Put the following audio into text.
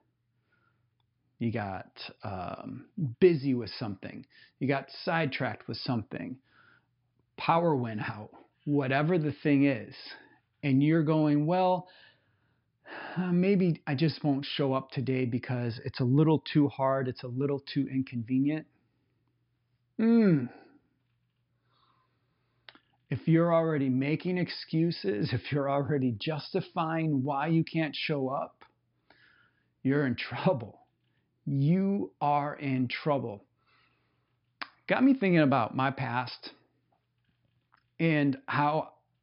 you got um, busy with something you got sidetracked with something power went out whatever the thing is and you're going well uh, maybe i just won't show up today because it's a little too hard it's a little too inconvenient mm. If you're already making excuses, if you're already justifying why you can't show up, you're in trouble. You are in trouble. Got me thinking about my past and how